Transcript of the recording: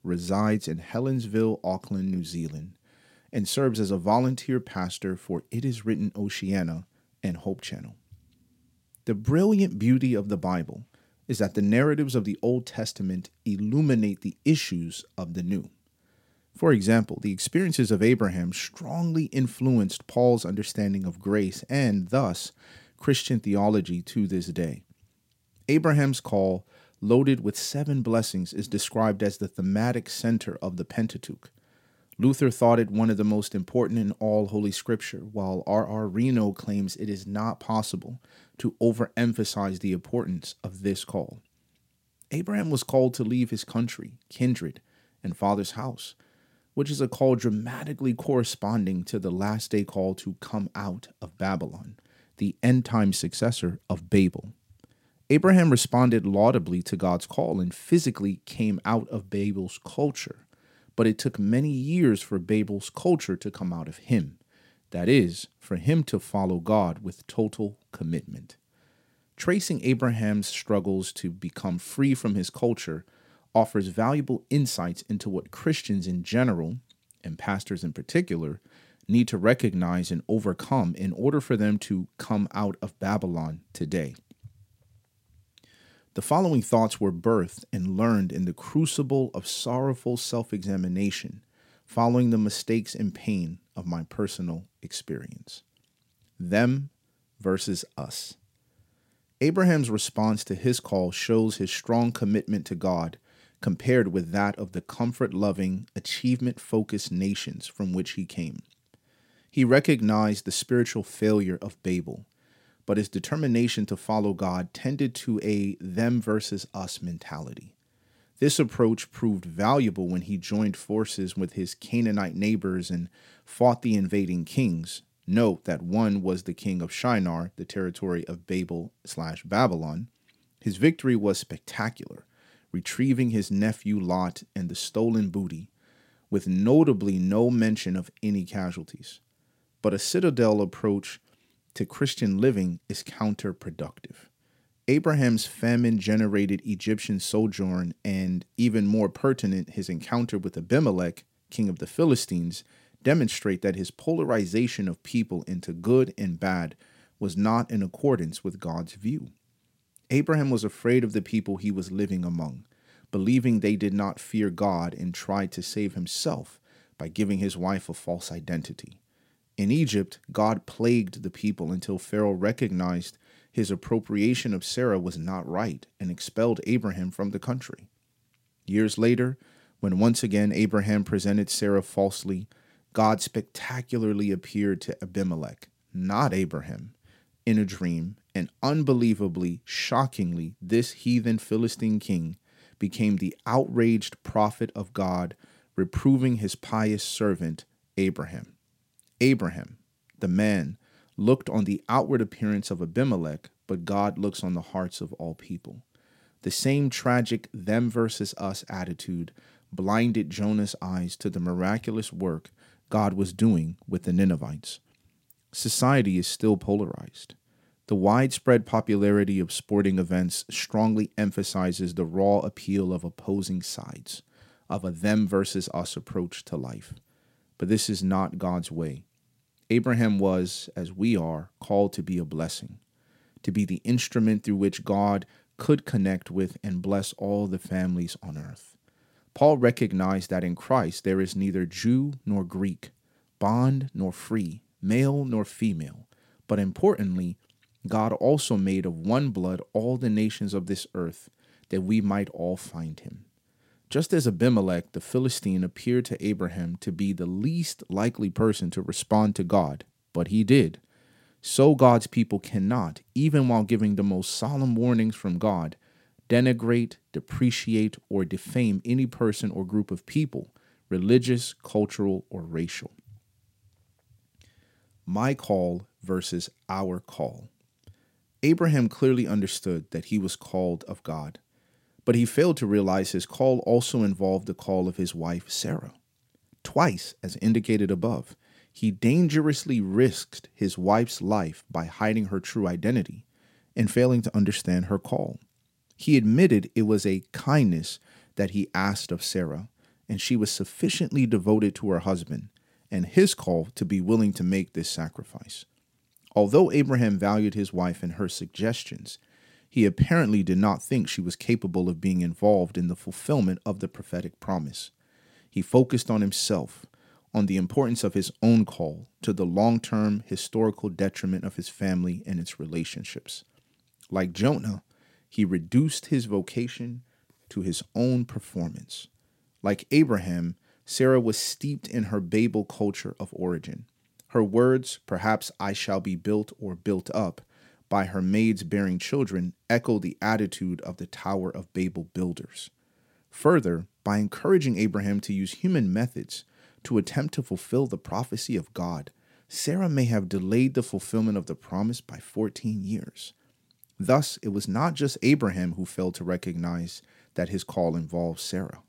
resides in Helensville, Auckland, New Zealand, and serves as a volunteer pastor for It Is Written Oceana and Hope Channel. The brilliant beauty of the Bible. Is that the narratives of the Old Testament illuminate the issues of the New? For example, the experiences of Abraham strongly influenced Paul's understanding of grace and, thus, Christian theology to this day. Abraham's call, loaded with seven blessings, is described as the thematic center of the Pentateuch. Luther thought it one of the most important in all Holy Scripture, while R.R. R. Reno claims it is not possible to overemphasize the importance of this call. Abraham was called to leave his country, kindred, and father's house, which is a call dramatically corresponding to the last day call to come out of Babylon, the end time successor of Babel. Abraham responded laudably to God's call and physically came out of Babel's culture. But it took many years for Babel's culture to come out of him, that is, for him to follow God with total commitment. Tracing Abraham's struggles to become free from his culture offers valuable insights into what Christians in general, and pastors in particular, need to recognize and overcome in order for them to come out of Babylon today. The following thoughts were birthed and learned in the crucible of sorrowful self examination following the mistakes and pain of my personal experience. Them versus us. Abraham's response to his call shows his strong commitment to God compared with that of the comfort loving, achievement focused nations from which he came. He recognized the spiritual failure of Babel. But his determination to follow God tended to a them versus us mentality. This approach proved valuable when he joined forces with his Canaanite neighbors and fought the invading kings. Note that one was the king of Shinar, the territory of Babel/Babylon. His victory was spectacular, retrieving his nephew Lot and the stolen booty, with notably no mention of any casualties. But a citadel approach. To Christian living is counterproductive. Abraham's famine generated Egyptian sojourn and, even more pertinent, his encounter with Abimelech, king of the Philistines, demonstrate that his polarization of people into good and bad was not in accordance with God's view. Abraham was afraid of the people he was living among, believing they did not fear God, and tried to save himself by giving his wife a false identity. In Egypt, God plagued the people until Pharaoh recognized his appropriation of Sarah was not right and expelled Abraham from the country. Years later, when once again Abraham presented Sarah falsely, God spectacularly appeared to Abimelech, not Abraham, in a dream, and unbelievably, shockingly, this heathen Philistine king became the outraged prophet of God, reproving his pious servant, Abraham. Abraham, the man, looked on the outward appearance of Abimelech, but God looks on the hearts of all people. The same tragic them versus us attitude blinded Jonah's eyes to the miraculous work God was doing with the Ninevites. Society is still polarized. The widespread popularity of sporting events strongly emphasizes the raw appeal of opposing sides, of a them versus us approach to life. But this is not God's way. Abraham was, as we are, called to be a blessing, to be the instrument through which God could connect with and bless all the families on earth. Paul recognized that in Christ there is neither Jew nor Greek, bond nor free, male nor female, but importantly, God also made of one blood all the nations of this earth that we might all find him. Just as Abimelech, the Philistine, appeared to Abraham to be the least likely person to respond to God, but he did, so God's people cannot, even while giving the most solemn warnings from God, denigrate, depreciate, or defame any person or group of people, religious, cultural, or racial. My call versus our call. Abraham clearly understood that he was called of God. But he failed to realize his call also involved the call of his wife, Sarah. Twice, as indicated above, he dangerously risked his wife's life by hiding her true identity and failing to understand her call. He admitted it was a kindness that he asked of Sarah, and she was sufficiently devoted to her husband and his call to be willing to make this sacrifice. Although Abraham valued his wife and her suggestions, he apparently did not think she was capable of being involved in the fulfillment of the prophetic promise. He focused on himself, on the importance of his own call, to the long term historical detriment of his family and its relationships. Like Jonah, he reduced his vocation to his own performance. Like Abraham, Sarah was steeped in her Babel culture of origin. Her words, perhaps I shall be built or built up, by her maids bearing children echoed the attitude of the tower of babel builders further by encouraging abraham to use human methods to attempt to fulfill the prophecy of god sarah may have delayed the fulfillment of the promise by 14 years thus it was not just abraham who failed to recognize that his call involved sarah